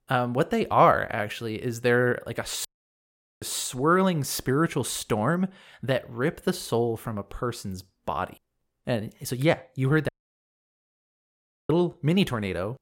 Um, what they are actually is they're like a this swirling spiritual storm that rip the soul from a person's body. And so yeah, you heard that little mini tornado